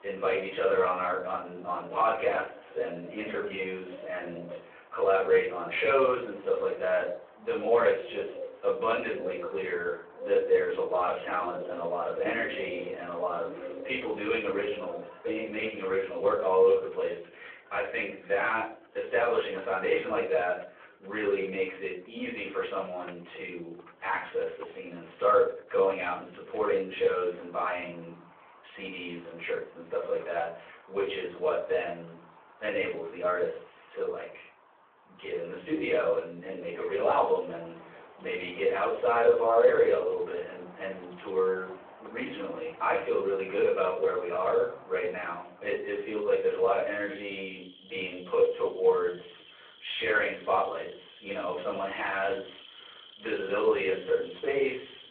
invite each other on our on on podcasts and interviews and collaborate on shows and stuff like that the more it's just abundantly clear that there's a lot of talent and a lot of energy and a lot of people doing original making original work all over the place i think that establishing a foundation like that really makes it easy for someone to access the scene and start going out and supporting shows and buying cds and shirts and stuff like that which is what then enables the artists to like get in the studio and and make a real album and maybe get outside of our area a little bit and and tour regionally i feel really good about where we are right now it, it feels like there's a lot of energy being put towards sharing spotlights you know if someone has Visibility in certain space,